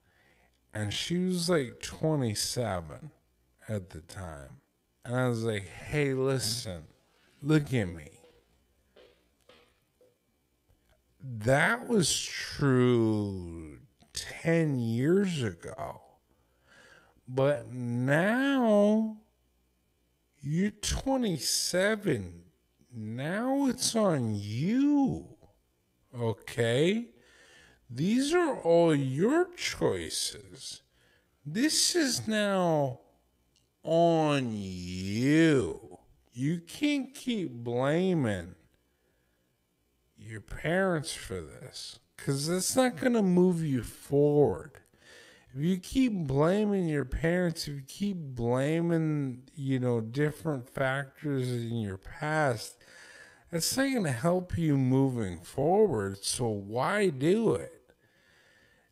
And she was like 27 at the time. And I was like, hey, listen, look at me. That was true 10 years ago. But now you're 27. Now it's on you. Okay. These are all your choices. This is now on you. You can't keep blaming. Your parents for this because it's not going to move you forward. If you keep blaming your parents, if you keep blaming, you know, different factors in your past, that's not going to help you moving forward. So why do it?